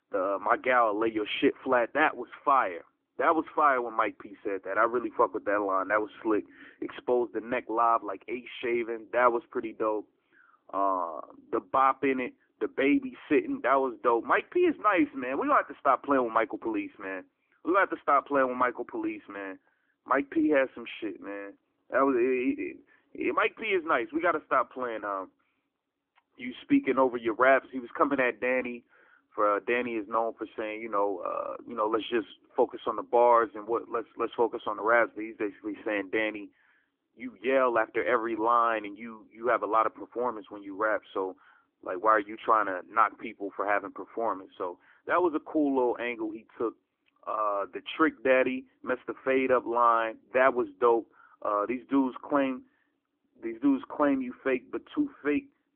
The my gal lay your shit flat. That was fire. That was fire when Mike P. said that. I really fuck with that line. That was slick. Exposed the neck live like Ace Shaven. That was pretty dope. uh the bop in it. The babysitting that was dope. Mike P is nice, man. We gonna have to stop playing with Michael Police, man. We gonna have to stop playing with Michael Police, man. Mike P has some shit, man. That was it, it, it, Mike P is nice. We gotta stop playing. Um You speaking over your raps. He was coming at Danny, for uh, Danny is known for saying, you know, uh, you know, let's just focus on the bars and what let's let's focus on the raps. But he's basically saying, Danny, you yell after every line, and you you have a lot of performance when you rap, so. Like, why are you trying to knock people for having performance? So that was a cool little angle he took. Uh, the trick daddy messed the fade up line. That was dope. Uh, these dudes claim, these dudes claim you fake, but too fake